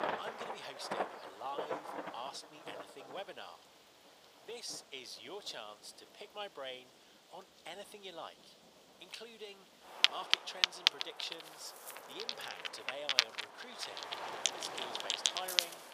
I'm going to be hosting a live Ask Me Anything webinar. This is your chance to pick my brain on anything you like, including market trends and predictions, the impact of AI on recruiting, skills based hiring,